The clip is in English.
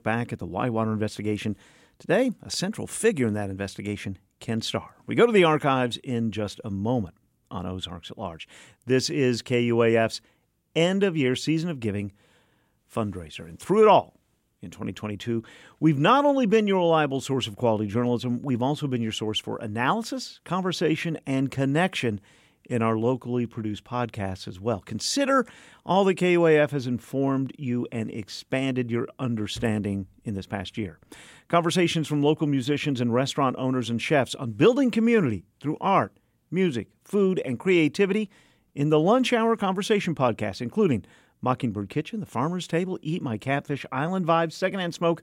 back at the Whitewater investigation. Today, a central figure in that investigation, Ken Starr. We go to the archives in just a moment on Ozarks at Large. This is KUAF's end of year season of giving fundraiser. And through it all in 2022, we've not only been your reliable source of quality journalism, we've also been your source for analysis, conversation, and connection. In our locally produced podcasts as well. Consider all the KUAF has informed you and expanded your understanding in this past year. Conversations from local musicians and restaurant owners and chefs on building community through art, music, food, and creativity in the Lunch Hour Conversation Podcast, including Mockingbird Kitchen, The Farmer's Table, Eat My Catfish, Island Vibes, Secondhand Smoke,